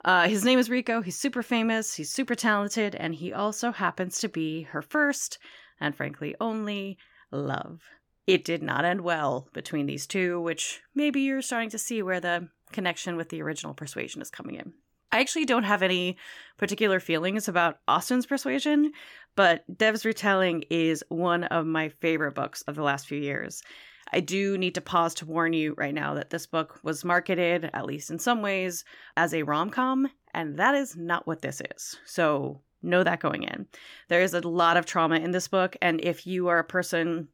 uh, his name is rico he's super famous he's super talented and he also happens to be her first and frankly only love it did not end well between these two which maybe you're starting to see where the connection with the original persuasion is coming in i actually don't have any particular feelings about austin's persuasion but dev's retelling is one of my favorite books of the last few years I do need to pause to warn you right now that this book was marketed, at least in some ways, as a rom com, and that is not what this is. So know that going in. There is a lot of trauma in this book, and if you are a person